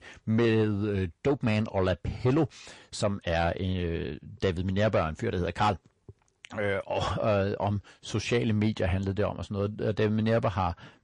med dopman øh, Dope Man og Lapello, som er øh, David Minerbørn, en fyr, der hedder Karl og øh, om sociale medier handlede det om og sådan noget. Og David Minerva har